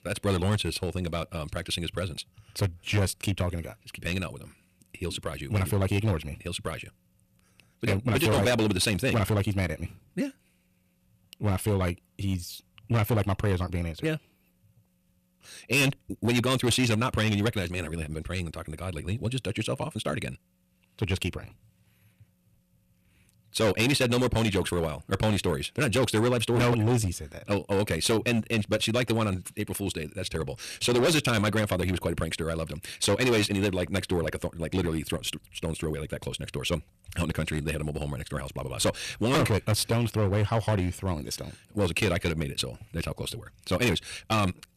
That's Brother Lawrence's whole thing about um, practicing his presence. So just keep talking to God. Just keep hanging out with him. He'll surprise you. When, when I you. feel like he ignores me. He'll surprise you. But, don't, when but I just feel don't like babble over the same thing. When I feel like he's mad at me. Yeah. When I feel like he's when i feel like my prayers aren't being answered. Yeah. And when you've gone through a season of not praying and you recognize, man, i really haven't been praying and talking to God lately, well just dust yourself off and start again. So just keep praying. So Amy said no more pony jokes for a while or pony stories. They're not jokes; they're real life stories. No, but Lizzie said that. Oh, oh, okay. So, and and but she liked the one on April Fool's Day. That's terrible. So there was this time. My grandfather, he was quite a prankster. I loved him. So, anyways, and he lived like next door, like a th- like literally th- st- stone's throw away, like that close next door. So, out in the country, they had a mobile home right next door house. Blah blah blah. So, one Hold on c- quick a stone's throw away. How hard are you throwing this stone? Well, as a kid, I could have made it, so that's how close they were. So, anyways, um,